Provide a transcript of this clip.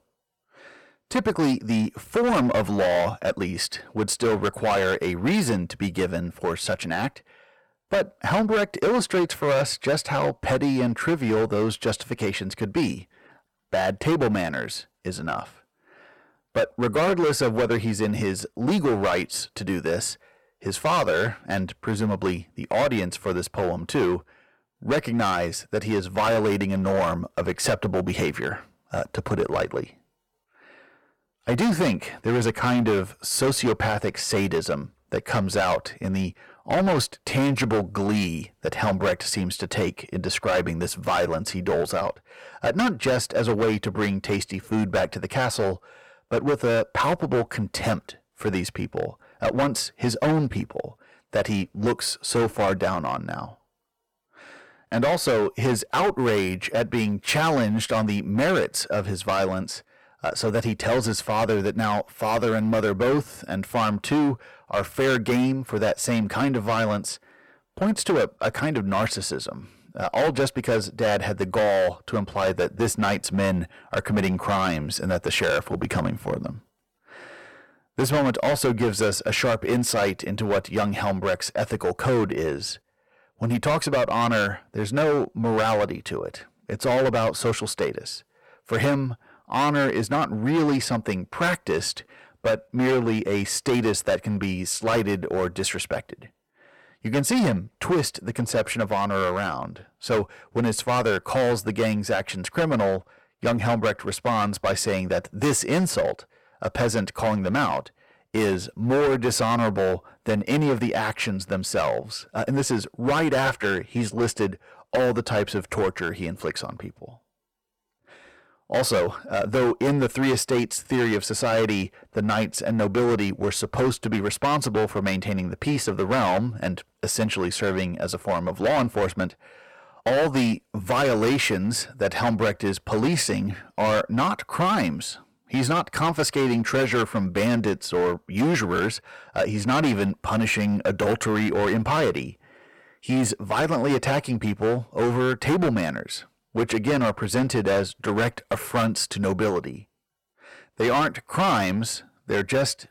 Typically, the form of law, at least, would still require a reason to be given for such an act, but Helmbrecht illustrates for us just how petty and trivial those justifications could be. Bad table manners is enough. But regardless of whether he's in his legal rights to do this, his father, and presumably the audience for this poem too, recognize that he is violating a norm of acceptable behavior, uh, to put it lightly. I do think there is a kind of sociopathic sadism that comes out in the almost tangible glee that helmbrecht seems to take in describing this violence he doles out uh, not just as a way to bring tasty food back to the castle but with a palpable contempt for these people uh, at once his own people that he looks so far down on now. and also his outrage at being challenged on the merits of his violence uh, so that he tells his father that now father and mother both and farm too. Are fair game for that same kind of violence, points to a, a kind of narcissism, uh, all just because Dad had the gall to imply that this night's men are committing crimes and that the sheriff will be coming for them. This moment also gives us a sharp insight into what young Helmbrecht's ethical code is. When he talks about honor, there's no morality to it, it's all about social status. For him, honor is not really something practiced. But merely a status that can be slighted or disrespected. You can see him twist the conception of honor around. So, when his father calls the gang's actions criminal, young Helmbrecht responds by saying that this insult, a peasant calling them out, is more dishonorable than any of the actions themselves. Uh, and this is right after he's listed all the types of torture he inflicts on people. Also, uh, though in the Three Estates theory of society, the knights and nobility were supposed to be responsible for maintaining the peace of the realm and essentially serving as a form of law enforcement, all the violations that Helmbrecht is policing are not crimes. He's not confiscating treasure from bandits or usurers. Uh, he's not even punishing adultery or impiety. He's violently attacking people over table manners. Which again are presented as direct affronts to nobility. They aren't crimes, they're just